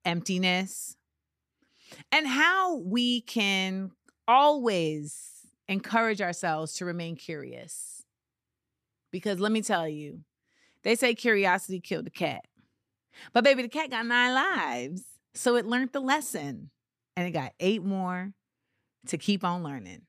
emptiness. And how we can always encourage ourselves to remain curious. Because let me tell you, they say curiosity killed the cat. But baby, the cat got nine lives. So it learned the lesson and it got eight more to keep on learning.